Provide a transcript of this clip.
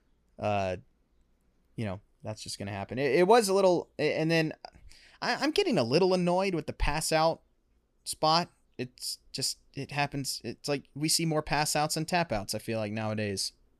uh you know that's just gonna happen. It, it was a little, and then I, I'm getting a little annoyed with the pass out spot. It's just it happens. It's like we see more pass outs and tap outs. I feel like nowadays,